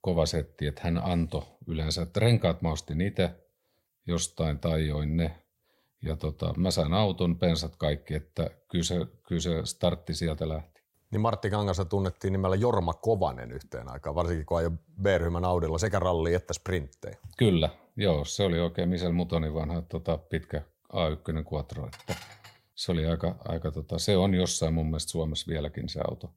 kova setti, että hän antoi yleensä, että renkaat mä ostin itse jostain tai ne. Ja tota, mä sain auton, pensat kaikki, että kyllä se startti sieltä lähti niin Martti Kangassa tunnettiin nimellä Jorma Kovanen yhteen aikaan, varsinkin kun ajoi B-ryhmän audilla sekä ralli että sprinttejä. Kyllä, joo, se oli oikein okay. Michel mutoni, vanha tota, pitkä a 1 kuatro, että se oli aika, aika tota, se on jossain mun mielestä Suomessa vieläkin se auto,